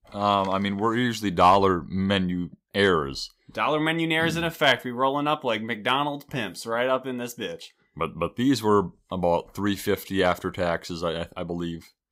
Um, uh, I mean we're usually dollar menu heirs. Dollar menu heirs in effect. We rolling up like McDonald's pimps right up in this bitch. But but these were about three fifty after taxes, I I believe.